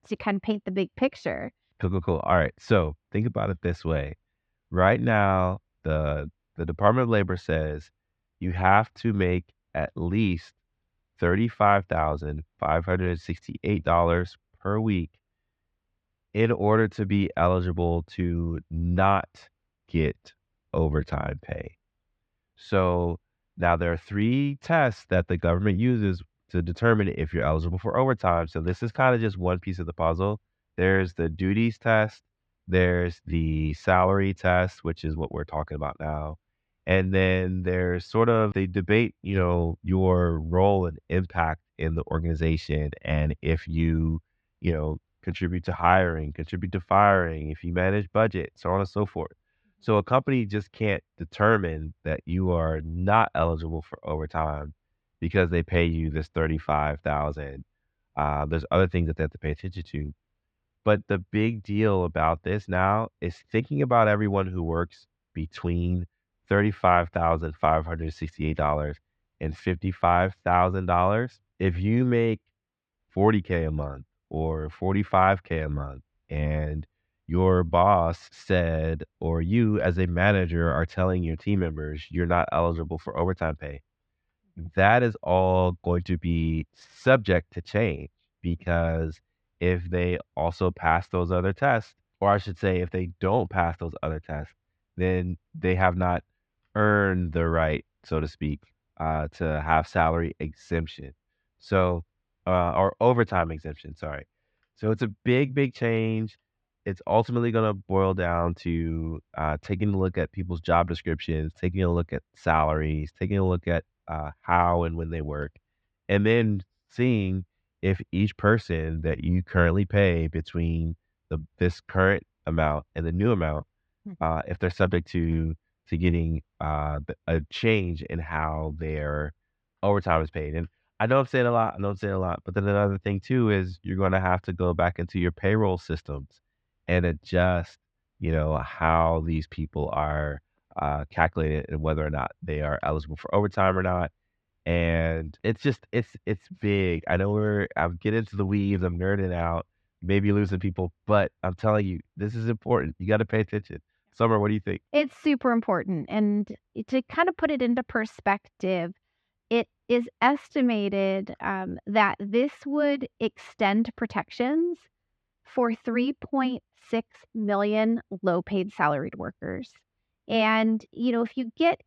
to kind of paint the big picture. Cool, cool, cool. All right. So think about it this way: right now, the the Department of Labor says you have to make at least thirty five thousand five hundred sixty eight dollars per week in order to be eligible to not get overtime pay. So now there are three tests that the government uses to determine if you're eligible for overtime. So this is kind of just one piece of the puzzle. There's the duties test, there's the salary test, which is what we're talking about now. And then there's sort of, they debate, you know, your role and impact in the organization and if you, you know, contribute to hiring, contribute to firing, if you manage budget, so on and so forth. So, a company just can't determine that you are not eligible for overtime because they pay you this $35,000. Uh, there's other things that they have to pay attention to. But the big deal about this now is thinking about everyone who works between $35,568 and $55,000. If you make 40K a month or 45K a month and your boss said or you as a manager are telling your team members you're not eligible for overtime pay that is all going to be subject to change because if they also pass those other tests or I should say if they don't pass those other tests, then they have not earned the right so to speak, uh, to have salary exemption so uh, or overtime exemption sorry. so it's a big big change. It's ultimately going to boil down to uh, taking a look at people's job descriptions, taking a look at salaries, taking a look at uh, how and when they work, and then seeing if each person that you currently pay between this current amount and the new amount, uh, if they're subject to to getting uh, a change in how their overtime is paid. And I don't say it a lot. I don't say it a lot, but then another thing too is you're going to have to go back into your payroll systems. And adjust, you know, how these people are uh, calculated and whether or not they are eligible for overtime or not. And it's just, it's, it's big. I know we're, I'm getting into the weeds, I'm nerding out, maybe losing people, but I'm telling you, this is important. You got to pay attention. Summer, what do you think? It's super important. And to kind of put it into perspective, it is estimated um, that this would extend protections. For 3.6 million low paid salaried workers. And, you know, if you get